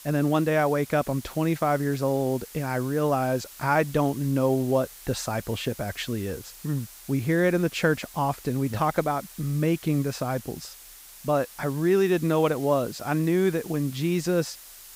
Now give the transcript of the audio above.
And then one day I wake up, I'm 25 years old, and I realize I don't know what discipleship actually is. Mm. We hear it in the church often. We talk about making disciples, but I really didn't know what it was. I knew that when Jesus,